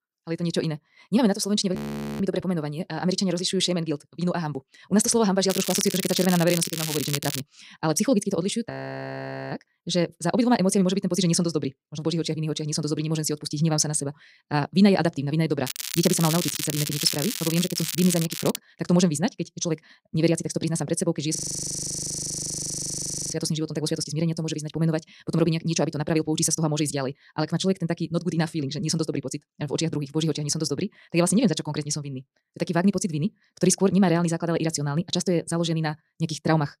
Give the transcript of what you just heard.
ale je to niečo iné. Nemáme na to slovenčine veľmi dobré pomenovanie. Američania rozlišujú shame and guilt, vinu a hambu. U nás to slovo hamba žiaľ trošku asociuje to, že keď sa červenám na verejnosti, keď mám hovoriť, že mi je trapne. Ale psychologicky to odlišujú tak, že za obidvoma emóciami môže byť ten pocit, že nie som dosť dobrý. Možno v božích očiach, v iných očiach, nie som dosť dobrý, nemôžem si odpustiť, hnevám sa na seba. Vina je adaptívna, vina je dobrá dieťa by sa mal naučiť cítiť sa vinné, keď niečo spraví, lebo viem, že keď som vinný za nejaký krok, tak to môžem vyznať, keď je človek neveriaci, tak si to prizná sám pred sebou, keď žije sviatostným životom, tak vo sviatosti zmierenia to môže vyznať, pomenovať, potom robí niečo, aby to napravil, poučí sa z toho a môže ísť ďalej. Ale ak má človek ten taký not good enough feeling, že nie som dosť dobrý pocit, ale v očiach druhých, v božích očiach nie som dosť dobrý, tak ja vlastne neviem, za čo konkrétne som vinný. To je taký vágný pocit viny, ktorý skôr nemá reálny základ, ale iracionálny a často je založený na nejakých traumách